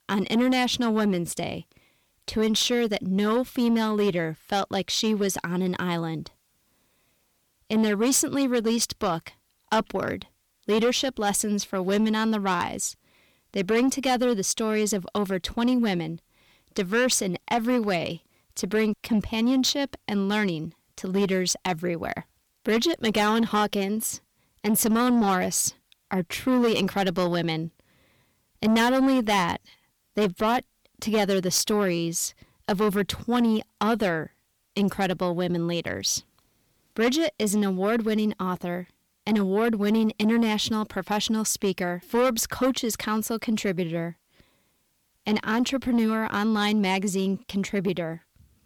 on International Women's Day. To ensure that no female leader felt like she was on an island. In their recently released book, Upward Leadership Lessons for Women on the Rise, they bring together the stories of over 20 women, diverse in every way, to bring companionship and learning to leaders everywhere. Bridget McGowan Hawkins and Simone Morris are truly incredible women. And not only that, they've brought Together, the stories of over 20 other incredible women leaders. Bridget is an award winning author, an award winning international professional speaker, Forbes Coaches Council contributor, an entrepreneur online magazine contributor,